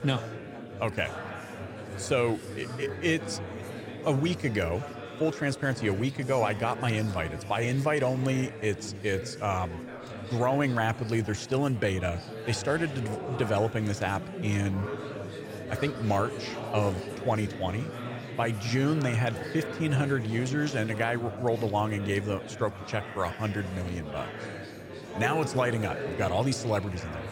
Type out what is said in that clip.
no okay so it, it, it's a week ago full transparency a week ago i got my invite it's by invite only it's it's um growing rapidly they're still in beta they started developing this app in, I think, March of 2020. By June, they had 1,500 users, and a guy r- rolled along and gave the stroke the check for a 100 million bucks. Now it's lighting up. You've got all these celebrities in there.